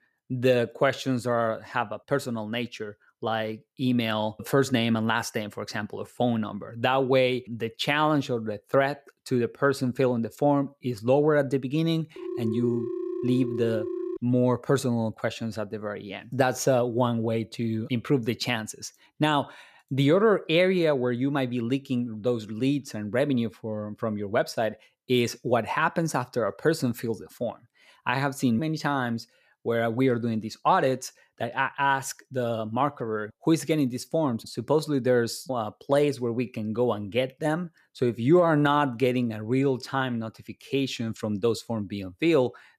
the questions are have a personal nature, like email, first name, and last name, for example, or phone number. That way the challenge or the threat to the person filling the form is lower at the beginning and you leave the more personal questions at the very end that's uh, one way to improve the chances now the other area where you might be leaking those leads and revenue from from your website is what happens after a person fills the form i have seen many times where we are doing these audits, that I ask the markerer who is getting these forms. Supposedly, there's a place where we can go and get them. So, if you are not getting a real time notification from those form being filled,